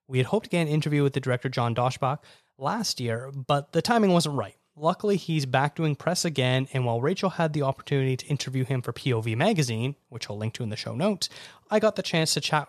We had hoped to get an interview with the director John Doshbach last year, but the timing wasn't right. Luckily, he's back doing press again. And while Rachel had the opportunity to interview him for POV Magazine, which I'll link to in the show notes, I got the chance to chat